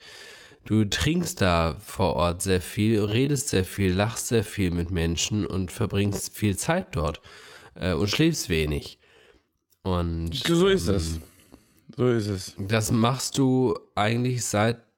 du trinkst da vor Ort sehr viel redest sehr viel lachst sehr viel mit Menschen und verbringst viel Zeit dort äh, und schläfst wenig und so ist es so ist es. Das machst du eigentlich seit